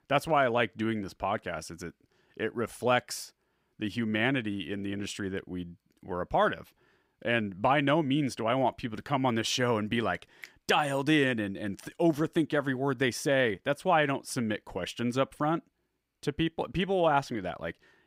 That's why I like doing this podcast is it, it reflects the humanity in the industry that we were a part of. And by no means do I want people to come on this show and be like dialed in and, and th- overthink every word they say. That's why I don't submit questions up front to people. People will ask me that like,